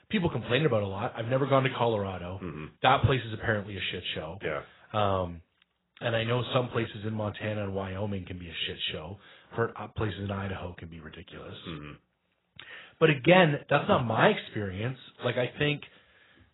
People complain about a lot. I've never gone to Colorado. Mm-hmm. That place is apparently a shit show. Yeah. Um, and I know some places in Montana and Wyoming can be a shit show. I've heard places in Idaho can be ridiculous. Mm-hmm. But again, that's not my experience. Like I think,